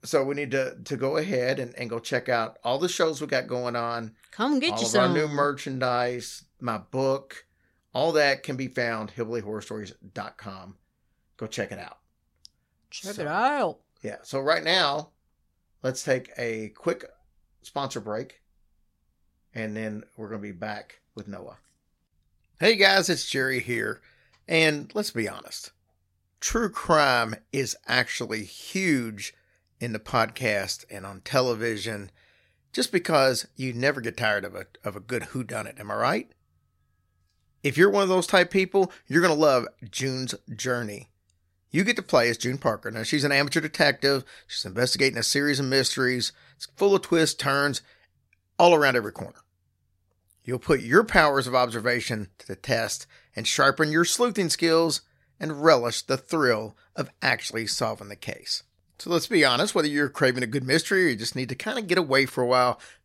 So we need to to go ahead and, and go check out all the shows we got going on. Come get all you of some our new merchandise. My book. All that can be found at dot Go check it out. Check so, it out. Yeah. So right now, let's take a quick sponsor break. And then we're going to be back with Noah. Hey guys, it's Jerry here. And let's be honest. True crime is actually huge in the podcast and on television. Just because you never get tired of a of a good whodunit. Am I right? If you're one of those type of people, you're going to love June's journey. You get to play as June Parker. Now, she's an amateur detective. She's investigating a series of mysteries. It's full of twists, turns, all around every corner. You'll put your powers of observation to the test and sharpen your sleuthing skills and relish the thrill of actually solving the case. So, let's be honest whether you're craving a good mystery or you just need to kind of get away for a while,